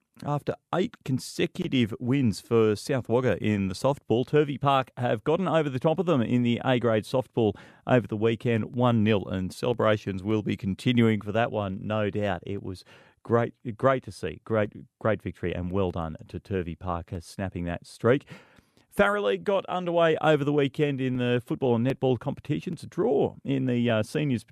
after eight consecutive wins for south Wagga in the softball turvey park have gotten over the top of them in the a-grade softball over the weekend 1-0 and celebrations will be continuing for that one no doubt it was great great to see great great victory and well done to turvey parker uh, snapping that streak League got underway over the weekend in the football and netball competitions. A draw in the uh, seniors